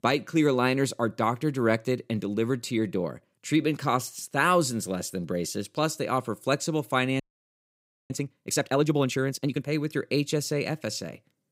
bite clear aligners are doctor directed and delivered to your door treatment costs thousands less than braces plus they offer flexible financing accept eligible insurance and you can pay with your hsa fsa